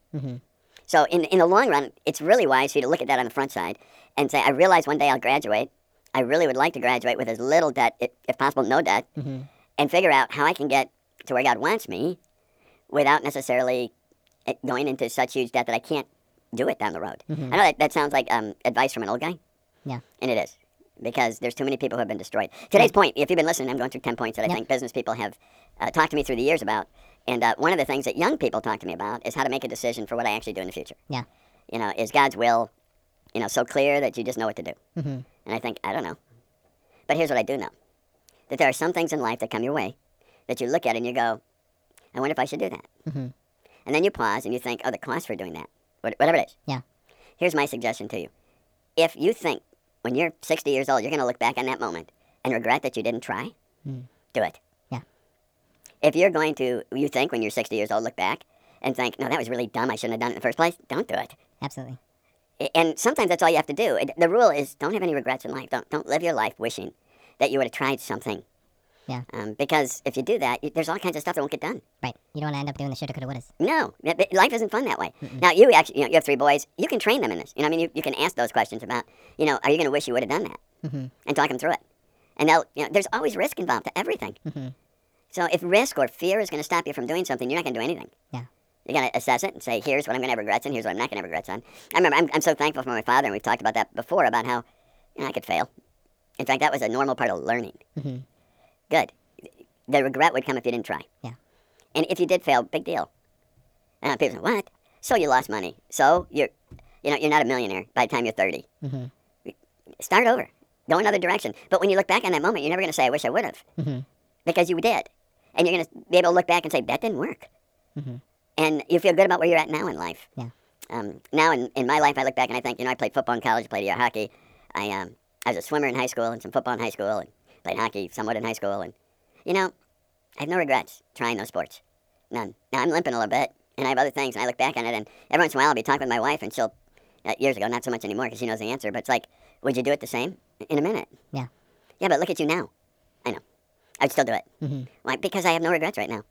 mm-hmm. so in in the long run, it's really wise for you to look at that on the front side and say, I realize one day I'll graduate. I really would like to graduate with as little debt, if possible, no debt, mm-hmm. and figure out how I can get to where God wants me without necessarily going into such huge debt that I can't do it down the road. Mm-hmm. I know that, that sounds like um, advice from an old guy. Yeah. And it is. Because there's too many people who have been destroyed. Today's right. point, if you've been listening, I'm going through 10 points that I yep. think business people have uh, talked to me through the years about. And uh, one of the things that young people talk to me about is how to make a decision for what I actually do in the future. Yeah. You know, is God's will, you know, so clear that you just know what to do? Mm-hmm. And I think, I don't know. But here's what I do know that there are some things in life that come your way that you look at and you go i wonder if i should do that mm-hmm. and then you pause and you think oh the cost for doing that whatever it is yeah here's my suggestion to you if you think when you're 60 years old you're going to look back on that moment and regret that you didn't try mm. do it yeah if you're going to you think when you're 60 years old look back and think, no, that was really dumb. I shouldn't have done it in the first place. Don't do it. Absolutely. It, and sometimes that's all you have to do. It, the rule is, don't have any regrets in life. Don't don't live your life wishing that you would have tried something. Yeah. Um, because if you do that, you, there's all kinds of stuff that won't get done you don't want to end up doing the shit have could have woulda. no it, it, life isn't fun that way mm-hmm. now you actually you know you have three boys you can train them in this you know i mean you, you can ask those questions about you know are you going to wish you would have done that mm-hmm. and talk them through it and they'll you know there's always risk involved to everything mm-hmm. so if risk or fear is going to stop you from doing something you're not going to do anything you gotta assess it and say, "Here's what I'm gonna have regrets on. Here's what I'm not gonna have regrets on." I remember, I'm, I'm so thankful for my father, and we've talked about that before about how, you know, I could fail. In fact, that was a normal part of learning. Mm-hmm. Good. The regret would come if you didn't try. Yeah. And if you did fail, big deal. Uh, people say, "What? So you lost money? So you, you know, you're not a millionaire by the time you're 30." Mm-hmm. start over go another direction but when you look back on that moment you're never going to say i wish i would have mm-hmm. because you did and you're going to be able to look back and say that didn't work mm-hmm. and you feel good about where you're at now in life yeah um now in in my life i look back and i think you know i played football in college played a year of hockey i um i was a swimmer in high school and some football in high school and Played hockey somewhat in high school. And, you know, I have no regrets trying those sports. None. Now, I'm limping a little bit, and I have other things, and I look back on it, and every once in a while I'll be talking with my wife, and she'll, uh, years ago, not so much anymore, because she knows the answer, but it's like, would you do it the same in a minute? Yeah. Yeah, but look at you now. I know. I would still do it. Mm-hmm. Why? Because I have no regrets right now.